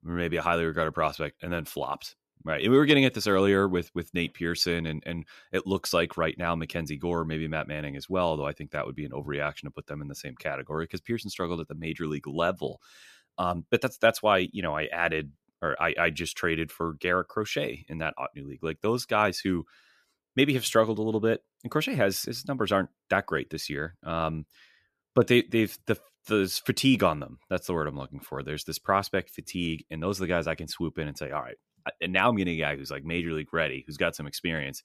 maybe a highly regarded prospect, and then flopped. Right, and we were getting at this earlier with with Nate Pearson, and and it looks like right now Mackenzie Gore, maybe Matt Manning as well. though I think that would be an overreaction to put them in the same category because Pearson struggled at the major league level. Um, but that's that's why you know I added or I, I just traded for Garrett Crochet in that new league. Like those guys who maybe have struggled a little bit, and Crochet has his numbers aren't that great this year. Um, but they they've the the fatigue on them. That's the word I'm looking for. There's this prospect fatigue, and those are the guys I can swoop in and say, all right. And now I'm getting a guy who's like major league ready, who's got some experience,